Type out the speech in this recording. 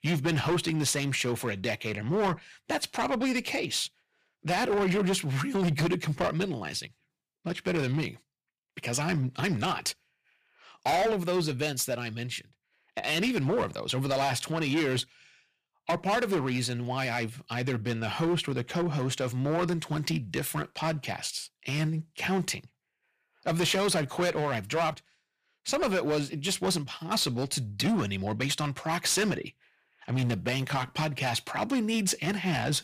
you've been hosting the same show for a decade or more, that's probably the case. That or you're just really good at compartmentalizing. Much better than me, because I'm I'm not. All of those events that I mentioned, and even more of those over the last 20 years are part of the reason why i've either been the host or the co-host of more than 20 different podcasts and counting. of the shows i've quit or i've dropped, some of it was it just wasn't possible to do anymore based on proximity. i mean, the bangkok podcast probably needs and has